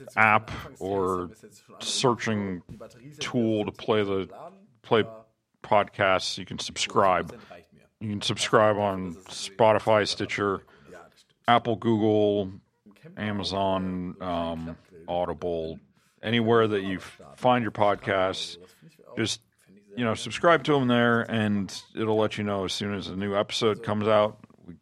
app or searching tool to play the play podcasts you can subscribe you can subscribe on spotify stitcher apple google amazon um, audible anywhere that you find your podcasts just you know, subscribe to them there and it'll let you know as soon as a new episode comes out. We